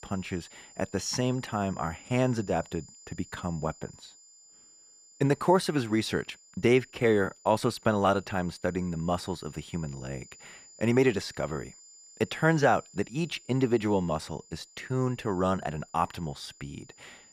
punches at the same time our hands adapted to become weapons. In the course of his research, Dave Carrier also spent a lot of time studying the muscles of the human leg, and he made a discovery. It turns out that each individual muscle is tuned to run at an optimal speed.